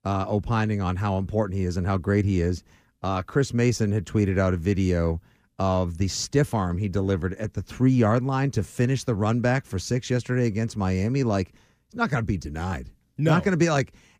uh, opining on how important he is and how great he is, uh, Chris Mason had tweeted out a video of the stiff arm he delivered at the three yard line to finish the run back for six yesterday against Miami. Like it's not going to be denied. No. Not going to be like